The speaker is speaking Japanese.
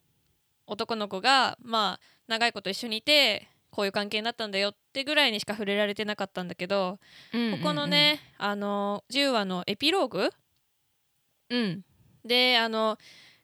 男の子が、うんまあ、長いこと一緒にいてこういう関係になったんだよってぐらいにしか触れられてなかったんだけど、うんうんうん、ここのねあの10話のエピローグ、うん、であの